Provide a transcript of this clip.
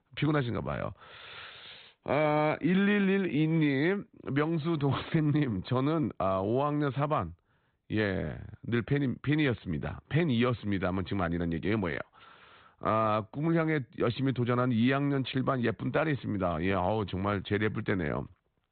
피곤하신가 봐요. 아~ 1 1 2님 명수동생님 저는 아~ (5학년 4반) 예늘 팬이 팬이었습니다 팬이었습니다 한번 지금 아니란 얘기예요 뭐예요 아~ 꿈을 향해 열심히 도전한 (2학년 7반) 예쁜 딸이 있습니다 예 아우 정말 제일 예쁠 때네요